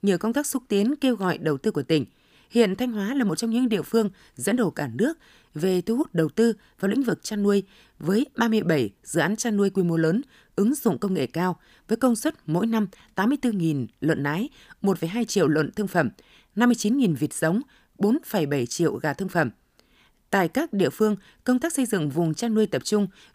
nhờ công tác xúc tiến kêu gọi đầu tư của tỉnh, hiện Thanh Hóa là một trong những địa phương dẫn đầu cả nước về thu hút đầu tư vào lĩnh vực chăn nuôi với 37 dự án chăn nuôi quy mô lớn ứng dụng công nghệ cao với công suất mỗi năm 84.000 lợn nái, 1,2 triệu lợn thương phẩm, 59.000 vịt giống, 4,7 triệu gà thương phẩm. Tại các địa phương, công tác xây dựng vùng chăn nuôi tập trung